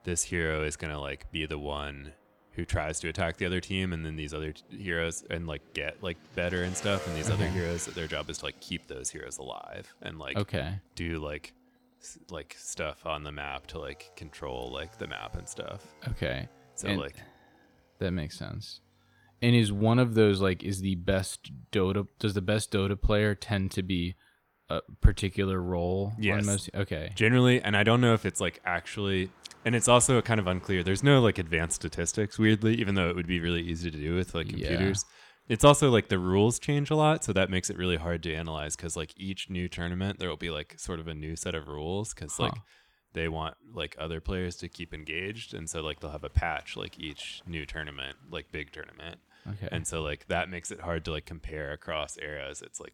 this hero is gonna like be the one who tries to attack the other team and then these other t- heroes and like get like better and stuff and these okay. other heroes their job is to like keep those heroes alive and like okay do like s- like stuff on the map to like control like the map and stuff okay so and like that makes sense and is one of those like, is the best Dota? Does the best Dota player tend to be a particular role? Yes. Most, okay. Generally. And I don't know if it's like actually. And it's also kind of unclear. There's no like advanced statistics, weirdly, even though it would be really easy to do with like computers. Yeah. It's also like the rules change a lot. So that makes it really hard to analyze because like each new tournament, there will be like sort of a new set of rules because huh. like they want like other players to keep engaged. And so like they'll have a patch like each new tournament, like big tournament. Okay. And so like that makes it hard to like compare across eras. It's